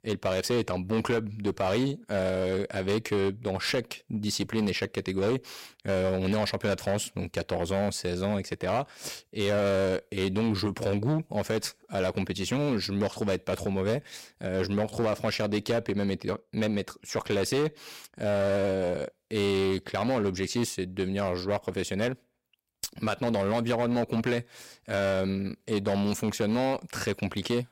Et le Paris FC est un bon club de Paris, euh, avec euh, dans chaque discipline et chaque catégorie, euh, on est en championnat de France, donc 14 ans, 16 ans, etc. Et, euh, et donc, je prends goût, en fait, à la compétition. Je me retrouve à être pas trop mauvais. Euh, je me retrouve à franchir des caps et même être, même être surclassé. Euh, et clairement, l'objectif, c'est de devenir un joueur professionnel. Maintenant, dans l'environnement complet euh, et dans mon fonctionnement très compliqué,